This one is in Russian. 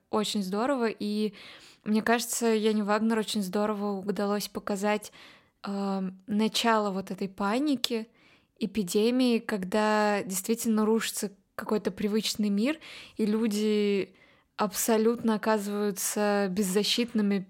очень здорово, и мне кажется, Яне Вагнер очень здорово удалось показать начало вот этой паники, эпидемии, когда действительно рушится какой-то привычный мир, и люди абсолютно оказываются беззащитными